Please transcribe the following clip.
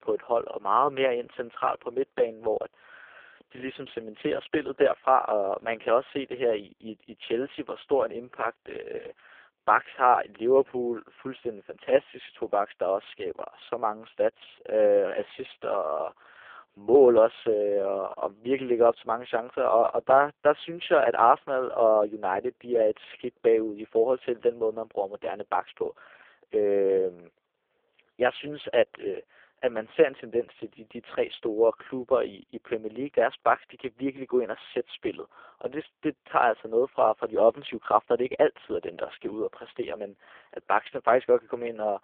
på et hold, og meget mere en central på midtbanen, hvor at de ligesom cementerer spillet derfra og man kan også se det her i i, i Chelsea hvor stor en impact øh, Bax har i Liverpool fuldstændig fantastiske to backs der også skaber så mange stats øh, assist og mål også øh, og, og virkelig ligger op til mange chancer og, og der der synes jeg at Arsenal og United de er et skridt bagud i forhold til den måde man bruger moderne backs på øh, jeg synes at øh, at man ser en tendens til de, de tre store klubber i, i Premier League. Deres backs, de kan virkelig gå ind og sætte spillet. Og det, det tager altså noget fra, fra de offensive kræfter. Og det er ikke altid af dem, der skal ud og præstere, men at backsene faktisk godt kan komme ind og,